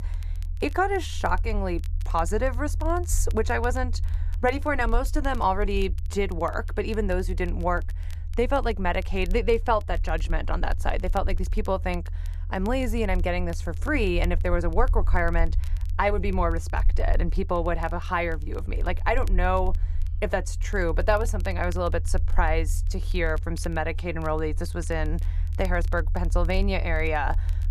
It got a shockingly positive response, which I wasn't ready for. Now, most of them already did work, but even those who didn't work, they felt like Medicaid, they, they felt that judgment on that side. They felt like these people think I'm lazy and I'm getting this for free. And if there was a work requirement, I would be more respected and people would have a higher view of me. Like, I don't know. If that's true, but that was something I was a little bit surprised to hear from some Medicaid enrollees. This was in the Harrisburg, Pennsylvania area,